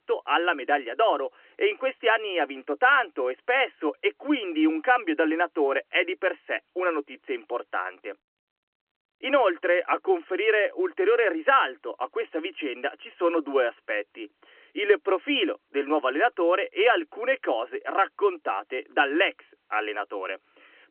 alla medaglia d'oro. E in questi anni ha vinto tanto e spesso e quindi un cambio di allenatore è di per sé una notizia importante. Inoltre, a conferire ulteriore risalto a questa vicenda ci sono due aspetti, il profilo del nuovo allenatore e alcune cose raccontate dall'ex allenatore.